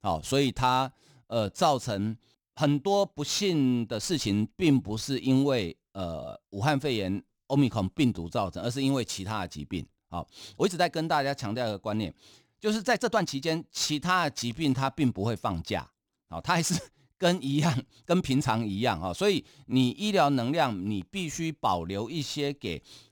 好、哦，所以它呃造成很多不幸的事情，并不是因为。呃，武汉肺炎欧米克病毒造成，而是因为其他的疾病。好、哦，我一直在跟大家强调一个观念，就是在这段期间，其他的疾病它并不会放假，好、哦，它还是跟一样，跟平常一样啊、哦。所以你医疗能量，你必须保留一些给